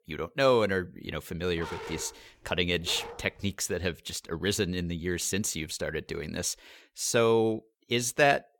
you don't know and are you know familiar with these cutting-edge techniques that have just arisen in the years since you've started doing this. So is that